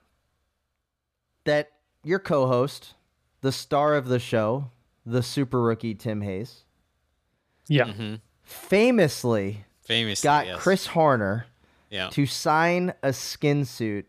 that your co-host, the star of the show, the super rookie Tim Hayes. Yeah. Mm-hmm. Famously, famously got yes. Chris Horner... Yep. To sign a skin suit